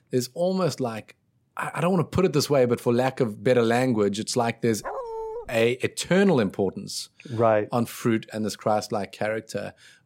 is almost like i don't want to put it this way but for lack of better language it's like there's a eternal importance right. on fruit and this christ-like character